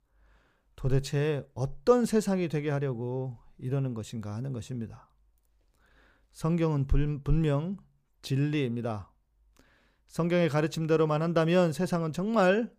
도대체 어떤 세상이 되게 하려고 이러는 것인가 하는 것입니다. 성경은 불, 분명 진리입니다. 성경의 가르침대로만 한다면 세상은 정말